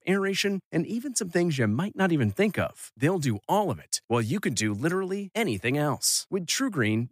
aeration, and even some things you might not even think of. They'll do all of it, while you can do literally anything else. With True Green,